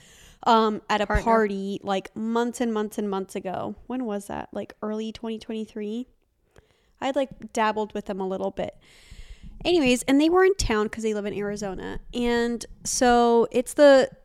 um, at a Partner. party like months and months and months ago. When was that? Like early 2023. I had like dabbled with them a little bit. Anyways, and they were in town because they live in Arizona. And so it's